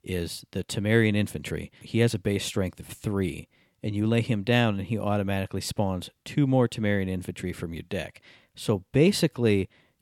is the Tamerian Infantry. He has a base strength of three and you lay him down and he automatically spawns two more tamarian infantry from your deck so basically